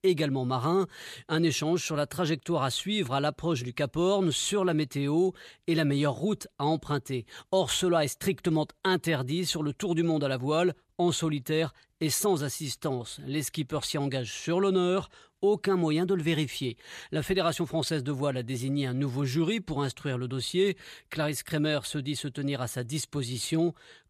Également marin, un échange sur la trajectoire à suivre à l'approche du Cap Horn, sur la météo et la meilleure route à emprunter. Or, cela est strictement interdit sur le tour du monde à la voile. En solitaire et sans assistance. Les skippers s'y engagent sur l'honneur. Aucun moyen de le vérifier. La Fédération française de voile a désigné un nouveau jury pour instruire le dossier. Clarisse Kremer se dit se tenir à sa disposition.